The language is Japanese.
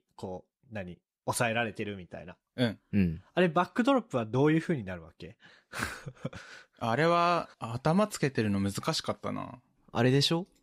こう、何抑えあれ、バックドロップはどういう風になるわけ あれは、頭つけてるの難しかったな。あれでしょ